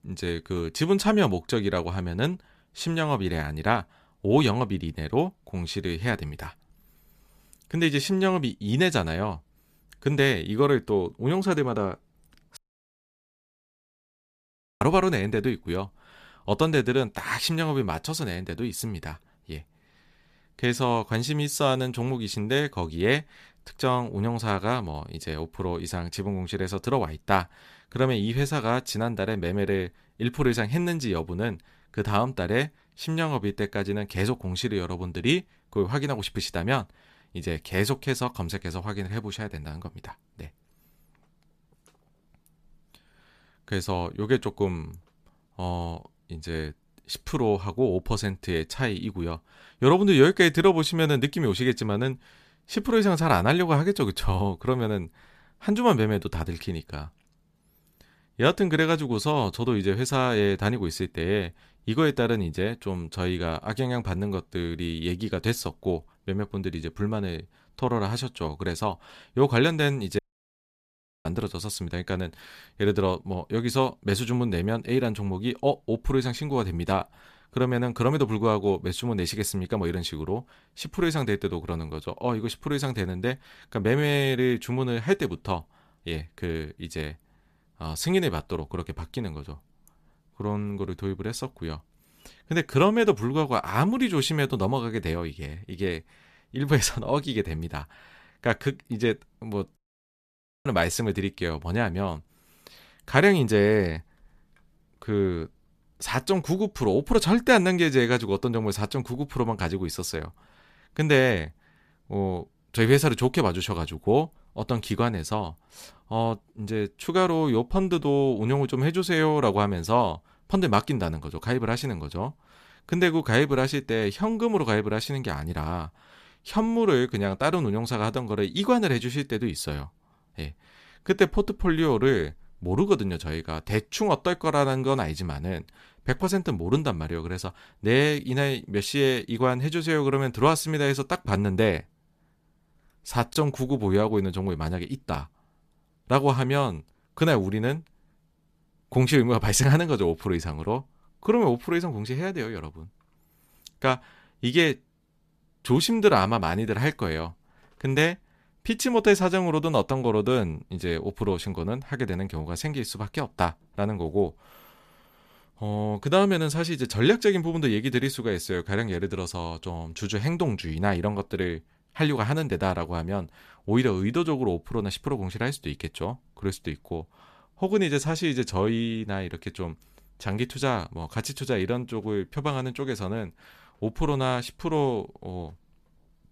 이제 그, 지분 참여 목적이라고 하면은 10영업 이래 아니라 5영업 일이내로 공시를 해야 됩니다. 근데 이제 10영업 이내잖아요. 근데 이거를 또 운용사들마다 바로바로 바로 내는 데도 있고요. 어떤 데들은 딱1 0업일 맞춰서 내는 데도 있습니다. 예. 그래서 관심 있어 하는 종목이신데 거기에 특정 운용사가 뭐 이제 5% 이상 지분 공실에서 들어와 있다. 그러면 이 회사가 지난달에 매매를 1% 이상 했는지 여부는 그 다음 달에 1 0업일 때까지는 계속 공실을 여러분들이 그걸 확인하고 싶으시다면 이제 계속해서 검색해서 확인을 해보셔야 된다는 겁니다 네 그래서 요게 조금 어 이제 10% 하고 5%의 차이 이고요 여러분들 여기까지 들어보시면 느낌이 오시겠지만은 10% 이상 잘안 하려고 하겠죠 그렇죠 그러면은 한 주만 뵈면 도다 들키니까 여하튼 그래가지고서 저도 이제 회사에 다니고 있을 때에 이거에 따른 이제 좀 저희가 악영향 받는 것들이 얘기가 됐었고 몇몇 분들이 이제 불만을 털어라 하셨죠. 그래서, 요 관련된 이제 만들어졌었습니다. 그러니까는, 예를 들어, 뭐, 여기서 매수 주문 내면 A란 종목이, 어, 5% 이상 신고가 됩니다. 그러면은, 그럼에도 불구하고, 매수 주문 내시겠습니까? 뭐, 이런 식으로. 10% 이상 될 때도 그러는 거죠. 어, 이거 10% 이상 되는데, 그니까, 매매를 주문을 할 때부터, 예, 그, 이제, 승인을 받도록 그렇게 바뀌는 거죠. 그런 거를 도입을 했었고요. 근데, 그럼에도 불구하고, 아무리 조심해도 넘어가게 돼요, 이게. 이게, 일부에서는 어기게 됩니다. 그러니까 그, 니까 이제, 뭐, 하나는 말씀을 드릴게요. 뭐냐면, 가령 이제, 그, 4.99%, 5% 절대 안넘겨져가지고 어떤 경우에 4.99%만 가지고 있었어요. 근데, 어, 뭐 저희 회사를 좋게 봐주셔가지고, 어떤 기관에서, 어, 이제, 추가로 요 펀드도 운영을 좀 해주세요, 라고 하면서, 펀드에 맡긴다는 거죠. 가입을 하시는 거죠. 근데 그 가입을 하실 때 현금으로 가입을 하시는 게 아니라 현물을 그냥 다른 운용사가 하던 거를 이관을 해주실 때도 있어요. 예, 그때 포트폴리오를 모르거든요. 저희가 대충 어떨 거라는 건 알지만은 100% 모른단 말이에요. 그래서 내 네, 이날 몇 시에 이관해주세요. 그러면 들어왔습니다 해서 딱 봤는데 4.99 보유하고 있는 종목이 만약에 있다. 라고 하면 그날 우리는 공시 의무가 발생하는 거죠, 5% 이상으로. 그러면 5% 이상 공시해야 돼요, 여러분. 그러니까, 이게, 조심들 아마 많이들 할 거예요. 근데, 피치 못할 사정으로든 어떤 거로든, 이제 5% 신고는 하게 되는 경우가 생길 수밖에 없다라는 거고, 어, 그 다음에는 사실 이제 전략적인 부분도 얘기 드릴 수가 있어요. 가령 예를 들어서, 좀, 주주 행동주의나 이런 것들을 할려가 하는 데다라고 하면, 오히려 의도적으로 5%나 10% 공시를 할 수도 있겠죠. 그럴 수도 있고, 혹은 이제 사실 이제 저희나 이렇게 좀 장기 투자, 뭐 가치 투자 이런 쪽을 표방하는 쪽에서는 5%나